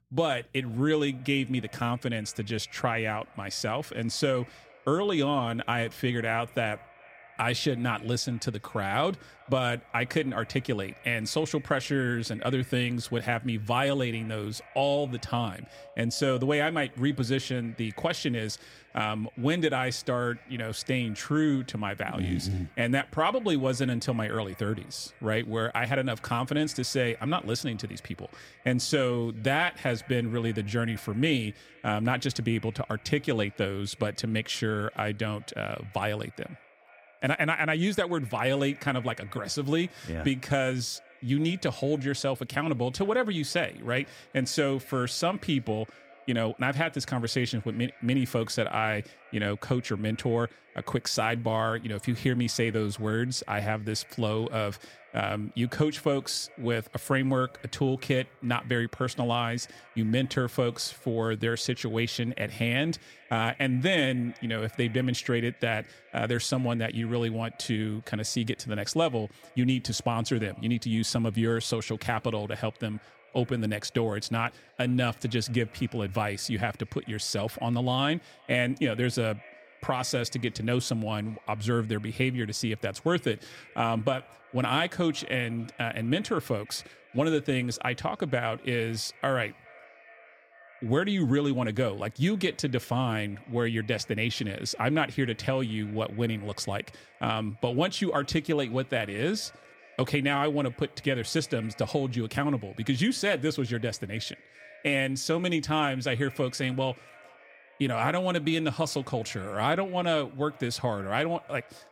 but it really gave me the confidence to just try out myself. And so early on, I had figured out that. I should not listen to the crowd, but I couldn't articulate. And social pressures and other things would have me violating those all the time. And so, the way I might reposition the question is: um, When did I start, you know, staying true to my values? Mm-hmm. And that probably wasn't until my early thirties, right, where I had enough confidence to say I'm not listening to these people. And so, that has been really the journey for me—not um, just to be able to articulate those, but to make sure I don't uh, violate them. And I, and, I, and I use that word violate kind of like aggressively yeah. because you need to hold yourself accountable to whatever you say, right? And so for some people, you know, and I've had this conversation with many, many folks that I, you know, coach or mentor. A quick sidebar, you know, if you hear me say those words, I have this flow of um, you coach folks with a framework, a toolkit, not very personalized. You mentor folks for their situation at hand. Uh, and then, you know, if they've demonstrated that uh, there's someone that you really want to kind of see get to the next level, you need to sponsor them. You need to use some of your social capital to help them open the next door. It's not enough to just give people advice. You have to put yourself on the line. and you know there's a process to get to know someone, observe their behavior to see if that's worth it. Um, but when I coach and uh, and mentor folks, one of the things I talk about is, all right, where do you really want to go? Like you get to define where your destination is. I'm not here to tell you what winning looks like. Um, but once you articulate what that is, okay now i want to put together systems to hold you accountable because you said this was your destination and so many times i hear folks saying well you know i don't want to be in the hustle culture or i don't want to work this hard or i don't want like